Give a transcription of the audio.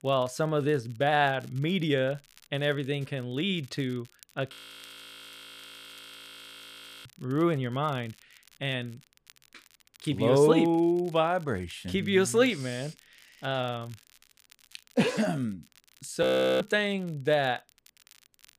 well, some of this bad media and everything can lead to a cancerous ruin your mind and keep you asleep. Low vibration. Keep you asleep, man um so one thing that